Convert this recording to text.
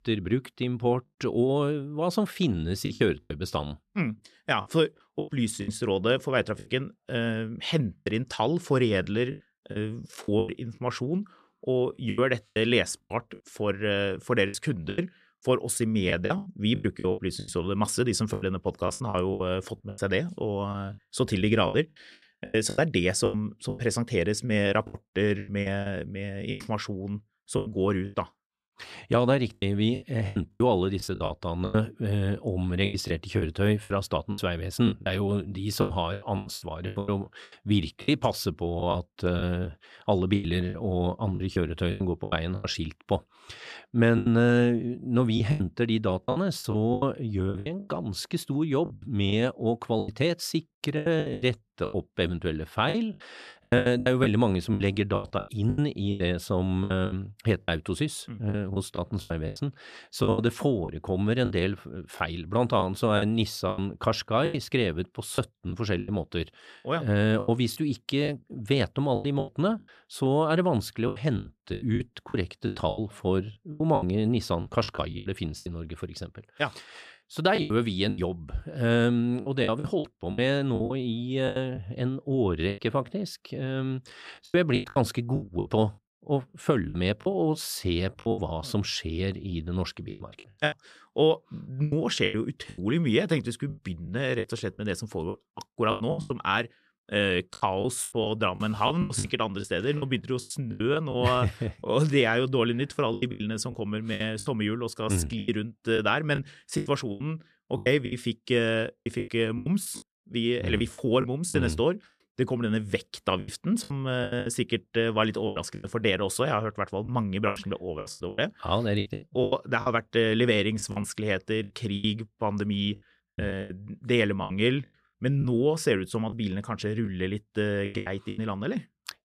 brukt import og hva som finnes i kjøretøybestanden? Mm. Ja, for Opplysningsrådet for veitrafikken eh, henter inn tall, foredler, får, eh, får informasjon og gjør dette lesbart for, eh, for deres kunder, for oss i media. Vi bruker jo Opplysningsrådet masse, de som følger denne podkasten har jo eh, fått med seg det og eh, så til de grader. Så det er det som, som presenteres med rapporter, med, med informasjon som går ut, da. Ja, det er riktig. Vi henter jo alle disse dataene om registrerte kjøretøy fra Statens vegvesen. Det er jo de som har ansvaret for å virkelig passe på at alle biler og andre kjøretøy som går på veien, har skilt på. Men når vi henter de dataene, så gjør vi en ganske stor jobb med å kvalitetssikre Rette opp eventuelle feil. Det er jo veldig mange som legger data inn i det som heter Autosys mm. hos Statens vegvesen. Så det forekommer en del feil. Blant annet så er Nissan Kashkai skrevet på 17 forskjellige måter. Oh ja. Og Hvis du ikke vet om alle de måtene, så er det vanskelig å hente ut korrekte tall for hvor mange Nissan Kashkai-er det finnes i Norge, f.eks. Så der gjør vi en jobb, og det har vi holdt på med nå i en årrekke faktisk. Så vi er blitt ganske gode på å følge med på og se på hva som skjer i det norske bilmarkedet. Ja, Og nå skjer det jo utrolig mye, jeg tenkte vi skulle begynne rett og slett med det som foregår akkurat nå. som er Kaos på Drammen havn og sikkert andre steder. Nå begynner det å snø, nå, og det er jo dårlig nytt for alle de bilene som kommer med sommerhjul og skal skli rundt der. Men situasjonen, ok, vi fikk vi fikk moms, vi, eller vi får moms til neste år. Det kom denne vektavgiften som sikkert var litt overraskende for dere også, jeg har hørt i hvert fall mange i bransjen ble overrasket over det. Ja, det er og det har vært leveringsvanskeligheter, krig, pandemi, delmangel. Men nå ser det ut som at bilene kanskje ruller litt greit inn i landet, eller?